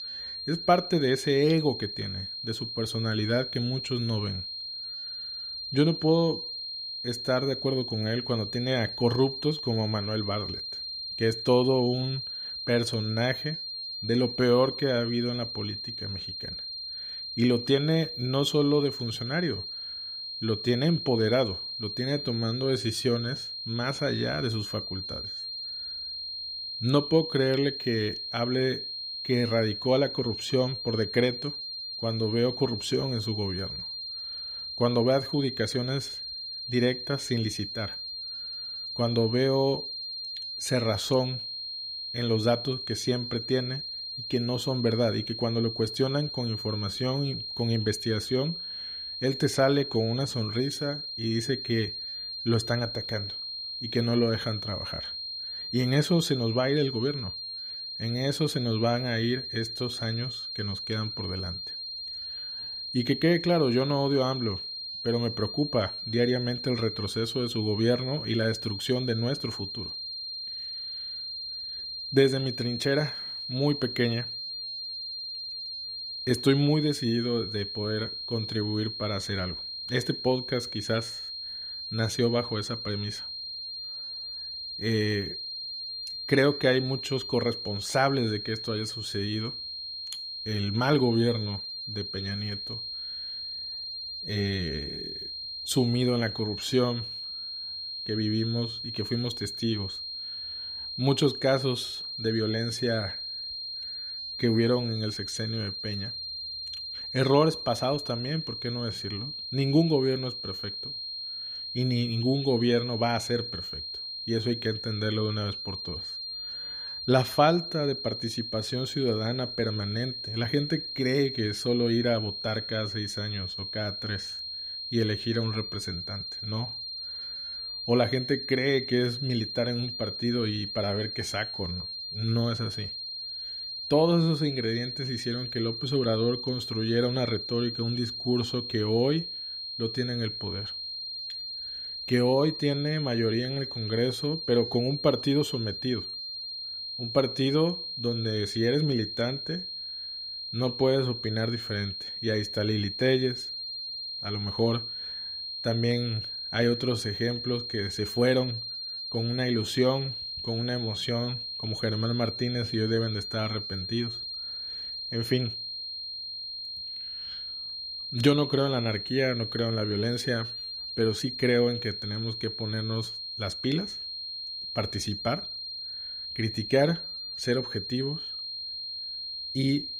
es parte de ese ego que tiene, de su personalidad que muchos no ven. Yo no puedo estar de acuerdo con él cuando tiene a corruptos como Manuel Bartlett, que es todo un personaje de lo peor que ha habido en la política mexicana. Y lo tiene no solo de funcionario, lo tiene empoderado, lo tiene tomando decisiones más allá de sus facultades. No puedo creerle que hable que erradicó a la corrupción por decreto cuando veo corrupción en su gobierno, cuando ve adjudicaciones directas sin licitar, cuando veo cerrazón en los datos que siempre tiene, que no son verdad y que cuando lo cuestionan con información y con investigación él te sale con una sonrisa y dice que lo están atacando y que no lo dejan trabajar y en eso se nos va a ir el gobierno en eso se nos van a ir estos años que nos quedan por delante y que quede claro yo no odio a Amlo pero me preocupa diariamente el retroceso de su gobierno y la destrucción de nuestro futuro desde mi trinchera muy pequeña, estoy muy decidido de poder contribuir para hacer algo. Este podcast quizás nació bajo esa premisa. Eh, creo que hay muchos corresponsables de que esto haya sucedido. El mal gobierno de Peña Nieto, eh, sumido en la corrupción que vivimos y que fuimos testigos. Muchos casos de violencia que hubieron en el sexenio de Peña. Errores pasados también, ¿por qué no decirlo? Ningún gobierno es perfecto. Y ni ningún gobierno va a ser perfecto. Y eso hay que entenderlo de una vez por todas. La falta de participación ciudadana permanente. La gente cree que es solo ir a votar cada seis años o cada tres y elegir a un representante. No. O la gente cree que es militar en un partido y para ver qué saco. No, no es así. Todos esos ingredientes hicieron que López Obrador construyera una retórica, un discurso que hoy lo tiene en el poder, que hoy tiene mayoría en el Congreso, pero con un partido sometido, un partido donde si eres militante no puedes opinar diferente. Y ahí está Lili Telles, a lo mejor también hay otros ejemplos que se fueron con una ilusión con una emoción, como Germán Martínez y ellos deben de estar arrepentidos. En fin. Yo no creo en la anarquía, no creo en la violencia, pero sí creo en que tenemos que ponernos las pilas, participar, criticar, ser objetivos y